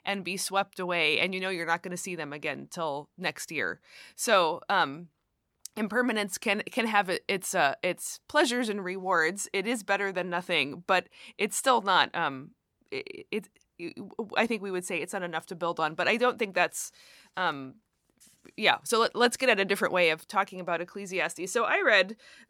and be swept away. And, you know, you're not gonna to see them again till next year. So, um, impermanence can can have it's uh, it's pleasures and rewards. It is better than nothing, but it's still not um it, it I think we would say it's not enough to build on, but I don't think that's um yeah, so let, let's get at a different way of talking about ecclesiastes. So, I read